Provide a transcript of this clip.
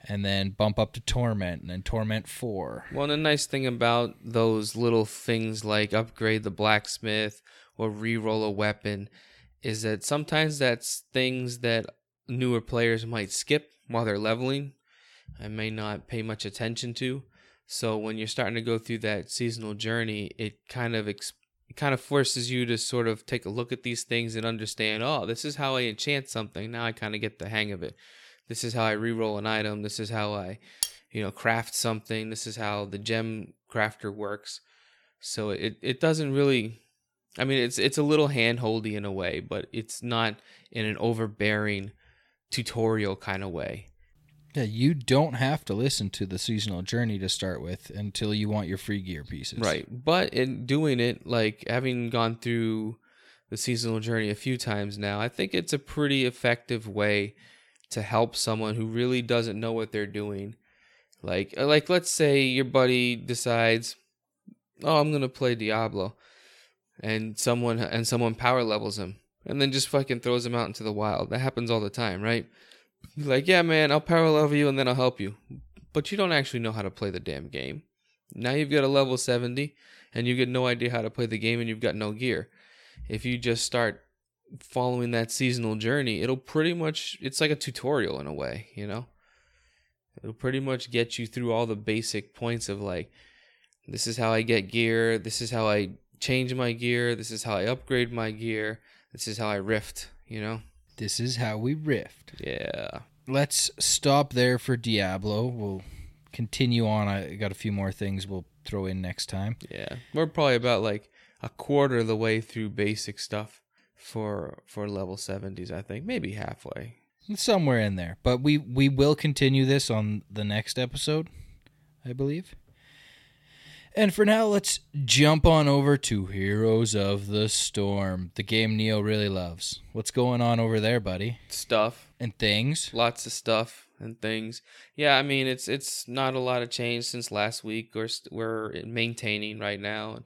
and then bump up to torment and then torment four well the nice thing about those little things like upgrade the blacksmith or re-roll a weapon is that sometimes that's things that newer players might skip while they're leveling and may not pay much attention to so when you're starting to go through that seasonal journey it kind of exp- it kinda of forces you to sort of take a look at these things and understand, oh, this is how I enchant something. Now I kinda of get the hang of it. This is how I re-roll an item. This is how I, you know, craft something. This is how the gem crafter works. So it it doesn't really I mean it's it's a little hand holdy in a way, but it's not in an overbearing tutorial kind of way. Yeah, you don't have to listen to the seasonal journey to start with until you want your free gear pieces. Right, but in doing it, like having gone through the seasonal journey a few times now, I think it's a pretty effective way to help someone who really doesn't know what they're doing. Like, like let's say your buddy decides, "Oh, I'm gonna play Diablo," and someone and someone power levels him and then just fucking throws him out into the wild. That happens all the time, right? You're like, yeah, man, I'll parallel you and then I'll help you. But you don't actually know how to play the damn game. Now you've got a level 70 and you get no idea how to play the game and you've got no gear. If you just start following that seasonal journey, it'll pretty much, it's like a tutorial in a way, you know? It'll pretty much get you through all the basic points of like, this is how I get gear, this is how I change my gear, this is how I upgrade my gear, this is how I rift, you know? This is how we rift. Yeah. Let's stop there for Diablo. We'll continue on. I got a few more things we'll throw in next time. Yeah. We're probably about like a quarter of the way through basic stuff for for level seventies, I think. Maybe halfway. Somewhere in there. But we, we will continue this on the next episode, I believe. And for now, let's jump on over to Heroes of the Storm, the game Neo really loves. What's going on over there, buddy? Stuff. And things? Lots of stuff and things. Yeah, I mean, it's it's not a lot of change since last week. Or st- We're maintaining right now.